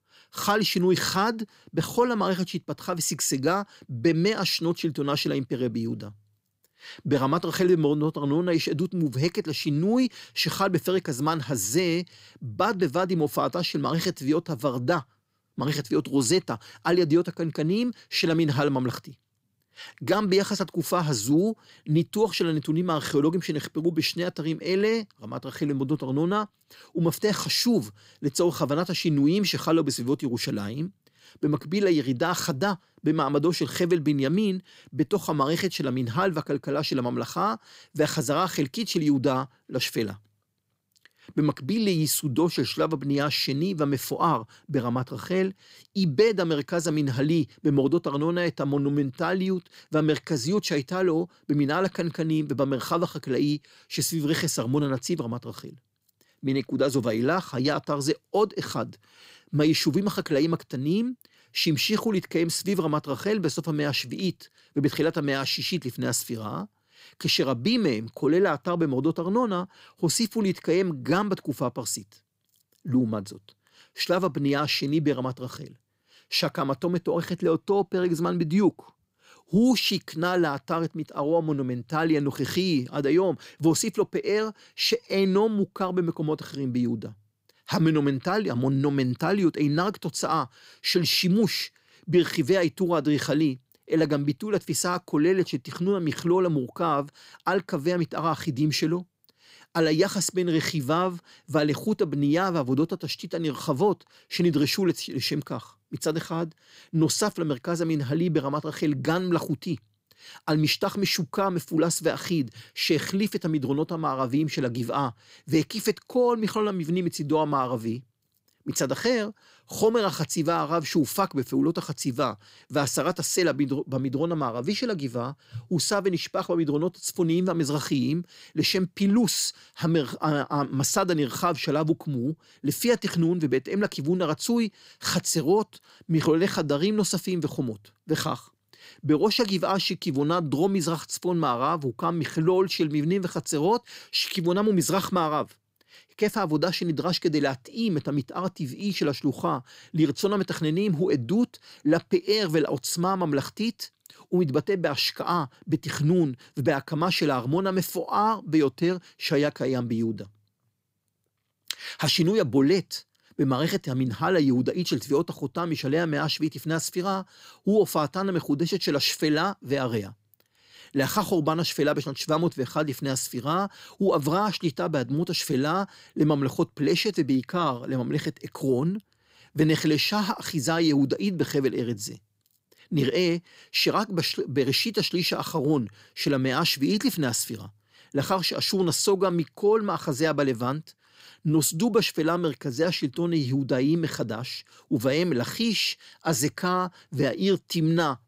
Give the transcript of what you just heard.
חל שינוי חד בכל המערכת שהתפתחה ושגשגה במאה שנות שלטונה של האימפריה ביהודה. ברמת רחל ובמעונות ארנונה יש עדות מובהקת לשינוי שחל בפרק הזמן הזה, בד בבד עם הופעתה של מערכת תביעות הוורדה, מערכת תביעות רוזטה, על ידיות הקנקנים של המנהל הממלכתי. גם ביחס לתקופה הזו, ניתוח של הנתונים הארכיאולוגיים שנחפרו בשני אתרים אלה, רמת רחל למודדות ארנונה, הוא מפתח חשוב לצורך הבנת השינויים שחלו בסביבות ירושלים, במקביל לירידה החדה במעמדו של חבל בנימין בתוך המערכת של המנהל והכלכלה של הממלכה והחזרה החלקית של יהודה לשפלה. במקביל לייסודו של שלב הבנייה השני והמפואר ברמת רחל, איבד המרכז המנהלי במורדות ארנונה את המונומנטליות והמרכזיות שהייתה לו במנהל הקנקנים ובמרחב החקלאי שסביב רכס ארמון הנציב רמת רחל. מנקודה זו ואילך היה אתר זה עוד אחד מהיישובים החקלאיים הקטנים שהמשיכו להתקיים סביב רמת רחל בסוף המאה השביעית ובתחילת המאה השישית לפני הספירה. כשרבים מהם, כולל האתר במורדות ארנונה, הוסיפו להתקיים גם בתקופה הפרסית. לעומת זאת, שלב הבנייה השני ברמת רחל, שהקמתו מתוארכת לאותו פרק זמן בדיוק, הוא שיכנה לאתר את מתארו המונומנטלי הנוכחי עד היום, והוסיף לו פאר שאינו מוכר במקומות אחרים ביהודה. המונומנטלי, המונומנטליות אינה רק תוצאה של שימוש ברכיבי האיתור האדריכלי, אלא גם ביטול התפיסה הכוללת של תכנון המכלול המורכב על קווי המתאר האחידים שלו, על היחס בין רכיביו ועל איכות הבנייה ועבודות התשתית הנרחבות שנדרשו לשם כך. מצד אחד, נוסף למרכז המנהלי ברמת רחל גן מלאכותי על משטח משוקע, מפולס ואחיד שהחליף את המדרונות המערביים של הגבעה והקיף את כל מכלול המבנים מצידו המערבי. מצד אחר, חומר החציבה הערב שהופק בפעולות החציבה והסרת הסלע במדרון המערבי של הגבעה, הוסף ונשפך במדרונות הצפוניים והמזרחיים, לשם פילוס המסד הנרחב שעליו הוקמו, לפי התכנון ובהתאם לכיוון הרצוי, חצרות, מכלולי חדרים נוספים וחומות. וכך, בראש הגבעה שכיוונה דרום-מזרח-צפון-מערב, הוקם מכלול של מבנים וחצרות שכיוונם הוא מזרח-מערב. היקף העבודה שנדרש כדי להתאים את המתאר הטבעי של השלוחה לרצון המתכננים הוא עדות לפאר ולעוצמה הממלכתית, הוא מתבטא בהשקעה, בתכנון ובהקמה של הארמון המפואר ביותר שהיה קיים ביהודה. השינוי הבולט במערכת המנהל היהודאית של תביעות החותם משלהי המאה השביעית לפני הספירה, הוא הופעתן המחודשת של השפלה והרע. לאחר חורבן השפלה בשנת 701 לפני הספירה, הועברה השליטה באדמות השפלה לממלכות פלשת ובעיקר לממלכת עקרון, ונחלשה האחיזה היהודאית בחבל ארץ זה. נראה שרק בשל... בראשית השליש האחרון של המאה השביעית לפני הספירה, לאחר שאשור נסוגה מכל מאחזיה בלבנט, נוסדו בשפלה מרכזי השלטון היהודאי מחדש, ובהם לכיש, אזעקה והעיר תמנה